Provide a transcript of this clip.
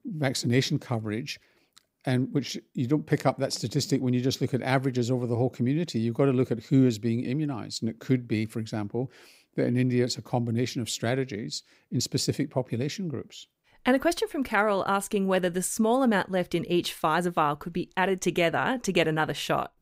vaccination coverage, and which you don't pick up that statistic when you just look at averages over the whole community. You've got to look at who is being immunized, and it could be, for example, that in India it's a combination of strategies in specific population groups. And a question from Carol asking whether the small amount left in each Pfizer vial could be added together to get another shot.